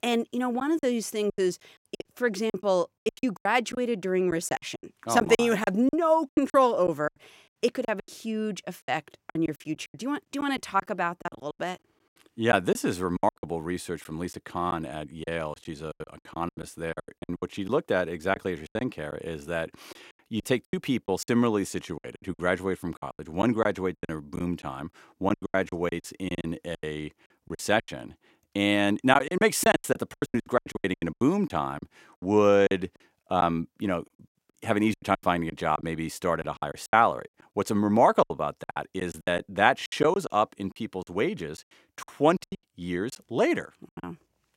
and you know one of those things is it, for example if you graduated during recession oh something my. you have no control over it could have a huge effect on your future do you, want, do you want to talk about that a little bit yeah this is remarkable research from lisa kahn at yale she's an economist there and what she looked at exactly as you're saying kara is that you take two people similarly situated who graduate from college one graduates in a boom time one graduates in a recession and now it makes sense that the person who's graduating in a boom time would, um, you know, have an easier time finding a job. Maybe start at a higher salary. What's remarkable about that is that that shows up in people's wages twenty years later. Wow.